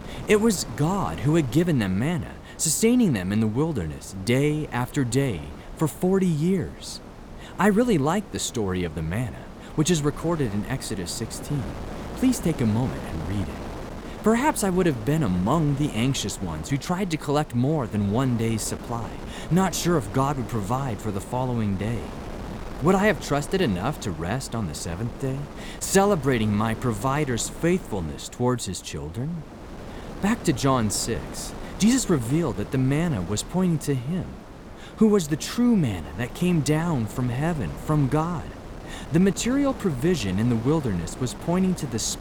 It was God who had given them manna, sustaining them in the wilderness day after day for forty years. I really like the story of the manna, which is recorded in Exodus 16. Please take a moment and read it. Perhaps I would have been among the anxious ones who tried to collect more than one day's supply, not sure if God would provide for the following day. Would I have trusted enough to rest on the seventh day, celebrating my provider's faithfulness towards his children? Back to John 6. Jesus revealed that the manna was pointing to him. Who was the true manna that came down from heaven from God? The material provision in the wilderness was pointing to the